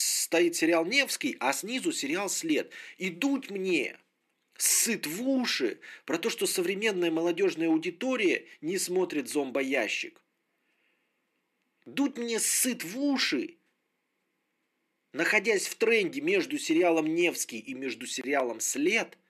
стоит сериал «Невский», а снизу сериал «След». И Дудь мне... Сыт в уши про то, что современная молодежная аудитория не смотрит зомбоящик. Дут мне сыт в уши, находясь в тренде между сериалом Невский и между сериалом След,